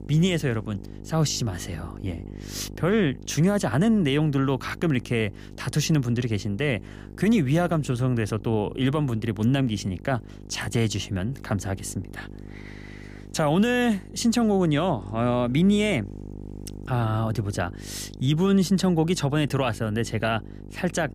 미니에서 여러분 싸우시지 마세요. 예, 별 중요하지 않은 내용들로 가끔 이렇게 다투시는 분들이 계신데 괜히 위화감 조성돼서 또 일반 분들이 못 남기시니까 자제해주시면 감사하겠습니다. 자, 오늘 신청곡은요, 어, 미니의 아, 어디 보자. 이분 신청곡이 저번에 들어왔었는데 제가 살짝